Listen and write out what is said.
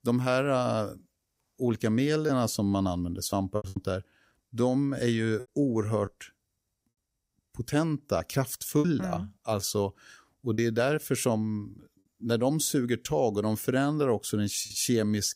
de här uh, olika medierna som man använder, svampar och sånt där, de är ju oerhört potenta, kraftfulla, mm. alltså, och det är därför som när de suger tag och de förändrar också den